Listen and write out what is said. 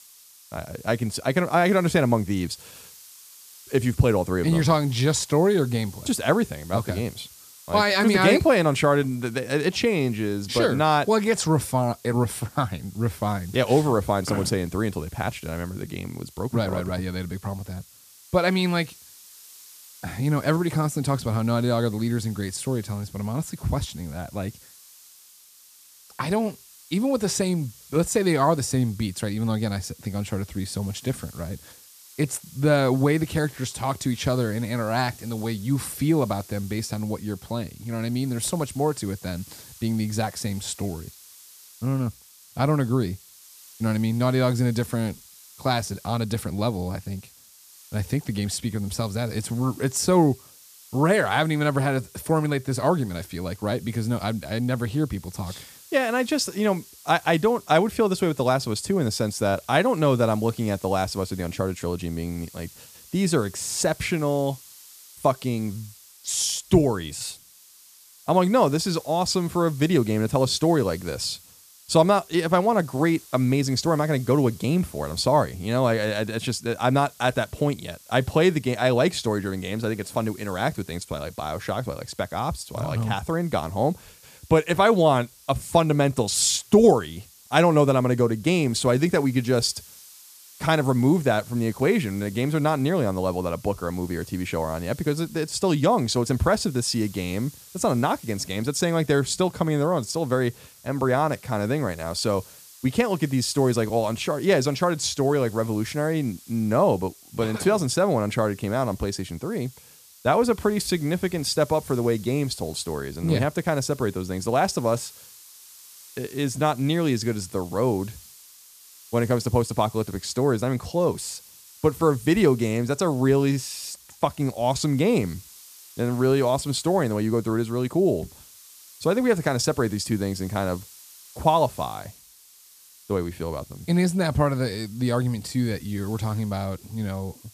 I, I can I can I can understand Among Thieves if you've played all three of and them. And you're talking just story or gameplay? Just everything about okay. the games. Like, well, I, I mean, the I, gameplay I, in Uncharted and the, the, it changes, sure. but not. Well, it gets refi- refined, refined, Yeah, over refined. Right. would say in three until they patched it. I remember the game was broken. Right, right, right, right. Yeah, they had a big problem with that. But I mean, like, you know, everybody constantly talks about how Naughty no Dog are the leaders in great storytelling, but I'm honestly questioning that. Like, I don't. Even with the same, let's say they are the same beats, right? Even though again, I think Uncharted Three is so much different, right? It's the way the characters talk to each other and interact, and the way you feel about them based on what you're playing. You know what I mean? There's so much more to it than being the exact same story. I don't know. I don't agree. You know what I mean? Naughty Dog's in a different class and on a different level. I think, and I think the games speak of themselves. That it. it's it's so. Rare. I haven't even ever had to formulate this argument. I feel like right because no, I, I never hear people talk. Yeah, and I just you know I, I don't I would feel this way with The Last of Us too in the sense that I don't know that I'm looking at The Last of Us with the Uncharted trilogy and being like these are exceptional fucking stories. I'm like no, this is awesome for a video game to tell a story like this. So I'm not. If I want a great, amazing story, I'm not going to go to a game for it. I'm sorry, you know. I, I, it's just I'm not at that point yet. I play the game. I like story-driven games. I think it's fun to interact with things. Play like Bioshock. Play like Spec Ops. I like know. Catherine Gone Home. But if I want a fundamental story, I don't know that I'm going to go to games. So I think that we could just. Kind of remove that from the equation. The games are not nearly on the level that a book or a movie or a TV show are on yet because it, it's still young. So it's impressive to see a game. That's not a knock against games. That's saying like they're still coming in their own. It's still a very embryonic kind of thing right now. So we can't look at these stories like all well, Uncharted. Yeah, is Uncharted story like revolutionary? No, but but in 2007 when Uncharted came out on PlayStation Three, that was a pretty significant step up for the way games told stories. And yeah. we have to kind of separate those things. The Last of Us is not nearly as good as The Road. When it comes to post apocalyptic stories, I in close. But for video games, that's a really fucking awesome game and a really awesome story. And the way you go through it is really cool. So I think we have to kind of separate these two things and kind of qualify the way we feel about them. And isn't that part of the the argument, too, that you are talking about, you know,